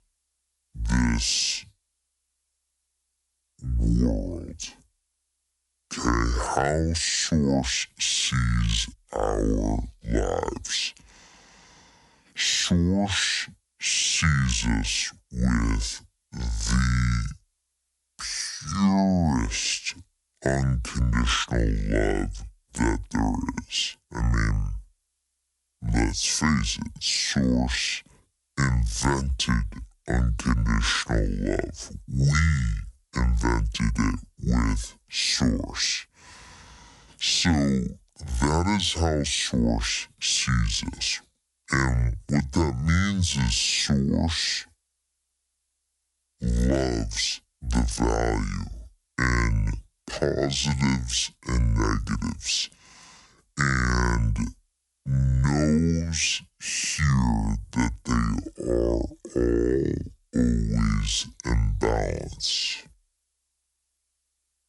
this world okay how source sees our lives source sees us with the purest unconditional love that there is i mean let's face it source invented unconditional love. We invented it with Source. So that is how Source sees us. And what that means is Source loves the value in positives and negatives and knows here that they are all always in balance.